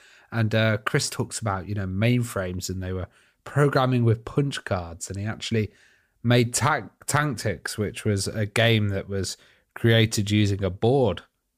and uh chris talks about you know mainframes and they were programming with punch cards and he actually made tank tactics which was a game that was created using a board